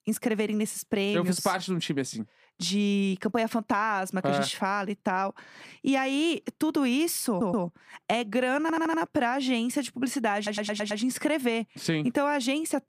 inscreverem nesses prêmios. Eu fiz parte de um time assim. De campanha fantasma, que é. a gente fala e tal. E aí, tudo isso é grana pra agência de publicidade inscrever. Sim. Então a agência